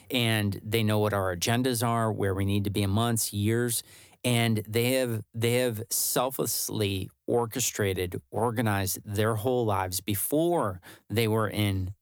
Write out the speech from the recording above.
and they know what our agendas are, where we need to be in months, years. And they have they have selflessly orchestrated, organized their whole lives before they were in